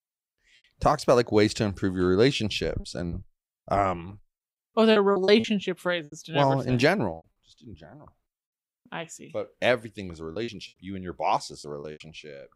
talks about like ways to improve your relationships and. Um, oh, there are relationship phrases to. Well, never in general, just in general. I see. But everything is a relationship. You and your boss is a relationship.